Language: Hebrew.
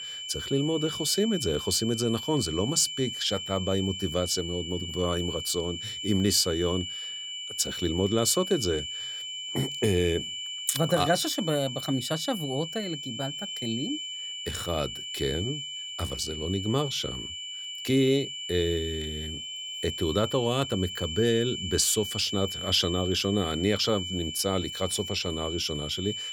צריך ללמוד איך עושים את זה, איך עושים את זה נכון. זה לא מספיק שאתה בא עם מוטיבציה מאוד מאוד גבוהה, עם רצון, עם ניסיון, צריך ללמוד לעשות את זה. Uh, אבל אתה הרגשת שבחמישה שבועות האלה קיבלת כלים? אחד, כן, אבל זה לא נגמר שם. כי את תעודת ההוראה אתה מקבל בסוף השנה הראשונה. אני עכשיו נמצא לקראת סוף השנה הראשונה שלי,